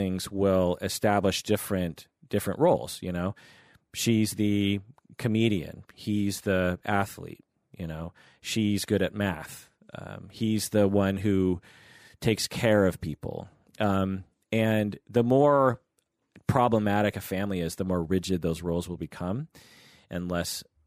will establish different different roles. You know, she's the comedian he's the athlete you know she's good at math um, he's the one who takes care of people um, and the more problematic a family is the more rigid those roles will become and less